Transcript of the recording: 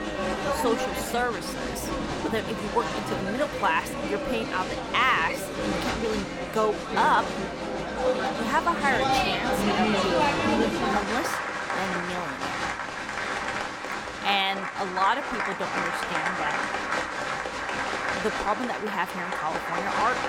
social services but then if you work into the middle class you're paying out of the ass and you can't really go up you have a higher chance of being homeless than a millionaire and a lot of people don't understand that the problem that we have here in california